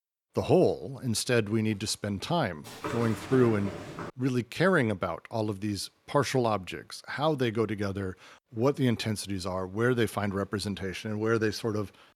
the whole instead we need to spend time going through and really caring about all of these partial objects how they go together what the intensities are where they find representation and where they sort of uh,